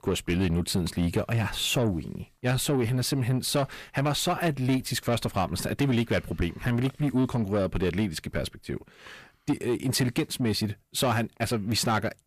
kunne have spillet i nutidens liga, og jeg er så uenig. Jeg er så uenig. Han, er simpelthen så, han var så atletisk først og fremmest, at det ville ikke være et problem. Han ville ikke blive udkonkurreret på det atletiske perspektiv intelligensmæssigt, så er han, altså vi snakker